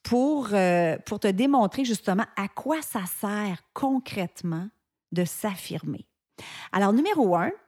pour euh, pour te démontrer justement à quoi ça sert concrètement de s'affirmer. Alors numéro un,